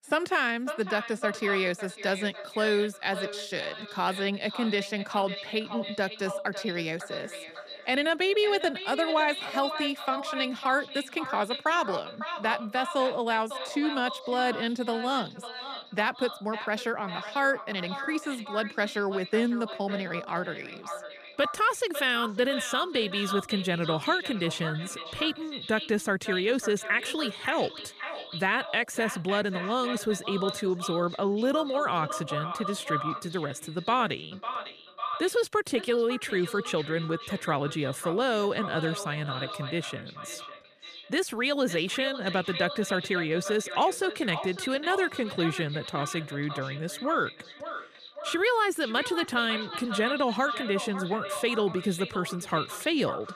Sometimes the ductus arteriosus doesn't close as it should, causing a condition called patent ductus arteriosus. And in a baby with an otherwise healthy, functioning heart, this can cause a problem. That vessel allows too much blood into the lungs. That puts more pressure on the heart and it increases blood pressure within the pulmonary arteries. But Tossig found that in some babies with congenital heart conditions, patent ductus arteriosus actually helped. That excess blood in the lungs was able to absorb a little more oxygen to distribute to the rest of the body. This was particularly true for children with tetralogy of Fallot and other cyanotic conditions. This realization about the ductus arteriosus also connected to another conclusion that Tossig drew during this work. She realized that much of the time, congenital heart conditions weren't fatal because the person's heart failed;